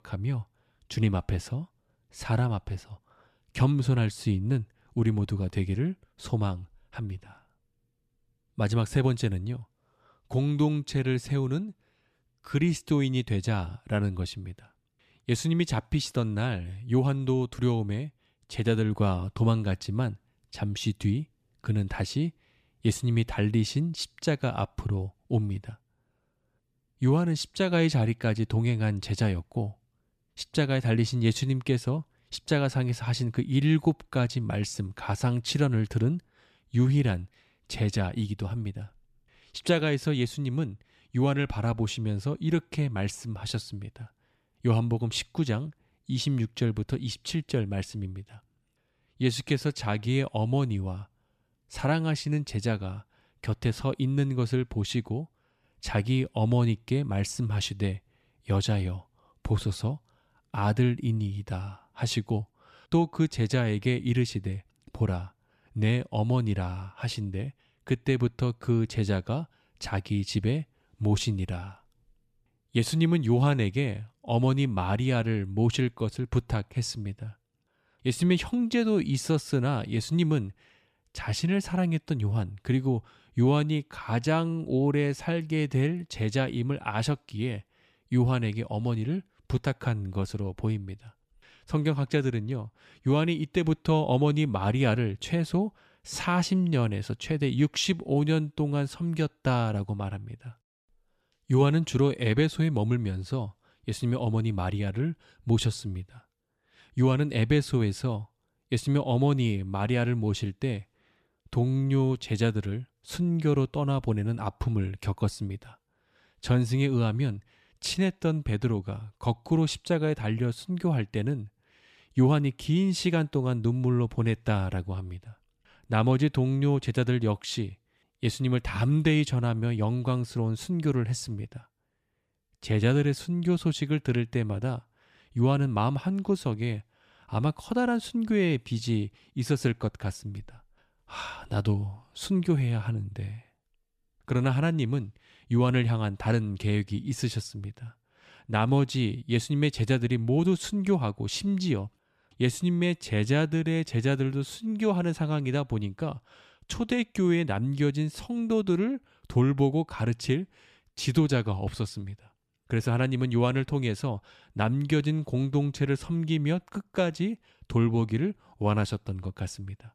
주님 앞에서 사람 앞에서. 겸손할 수 있는 우리 모두가 되기를 소망합니다. 마지막 세 번째는요, 공동체를 세우는 그리스도인이 되자라는 것입니다. 예수님이 잡히시던 날, 요한도 두려움에 제자들과 도망갔지만, 잠시 뒤 그는 다시 예수님이 달리신 십자가 앞으로 옵니다. 요한은 십자가의 자리까지 동행한 제자였고, 십자가에 달리신 예수님께서 십자가상에서 하신 그 일곱 가지 말씀 가상 칠언을 들은 유일한 제자이기도 합니다. 십자가에서 예수님은 요한을 바라보시면서 이렇게 말씀하셨습니다. 요한복음 19장 26절부터 27절 말씀입니다. 예수께서 자기의 어머니와 사랑하시는 제자가 곁에 서 있는 것을 보시고 자기 어머니께 말씀하시되 여자여 보소서 아들이니이다. 하시고 또그 제자에게 이르시되 보라 내 어머니라 하신데 그때부터 그 제자가 자기 집에 모시니라 예수님은 요한에게 어머니 마리아를 모실 것을 부탁했습니다.예수님의 형제도 있었으나 예수님은 자신을 사랑했던 요한 그리고 요한이 가장 오래 살게 될 제자임을 아셨기에 요한에게 어머니를 부탁한 것으로 보입니다. 성경학자들은요, 요한이 이때부터 어머니 마리아를 최소 40년에서 최대 65년 동안 섬겼다라고 말합니다. 요한은 주로 에베소에 머물면서 예수님의 어머니 마리아를 모셨습니다. 요한은 에베소에서 예수님의 어머니 마리아를 모실 때 동료 제자들을 순교로 떠나보내는 아픔을 겪었습니다. 전승에 의하면 친했던 베드로가 거꾸로 십자가에 달려 순교할 때는 요한이 긴 시간 동안 눈물로 보냈다라고 합니다. 나머지 동료 제자들 역시 예수님을 담대히 전하며 영광스러운 순교를 했습니다. 제자들의 순교 소식을 들을 때마다 요한은 마음 한 구석에 아마 커다란 순교의 빚이 있었을 것 같습니다. 아, 나도 순교해야 하는데 그러나 하나님은 요한을 향한 다른 계획이 있으셨습니다. 나머지 예수님의 제자들이 모두 순교하고 심지어 예수님의 제자들의 제자들도 순교하는 상황이다 보니까 초대교회에 남겨진 성도들을 돌보고 가르칠 지도자가 없었습니다. 그래서 하나님은 요한을 통해서 남겨진 공동체를 섬기며 끝까지 돌보기를 원하셨던 것 같습니다.